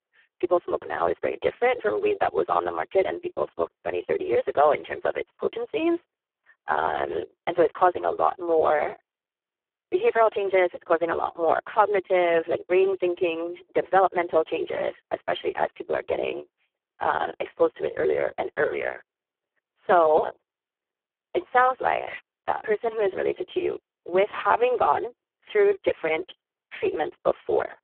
people smoke now is very different from weed that was on the market and people smoked 20, 30 years ago in terms of its potencies. Um, and so it's causing a lot more. Behavioral changes, it's causing a lot more cognitive, like brain thinking, developmental changes, especially as people are getting um, exposed to it earlier and earlier. So it sounds like that person who is related to you, with having gone through different treatments before,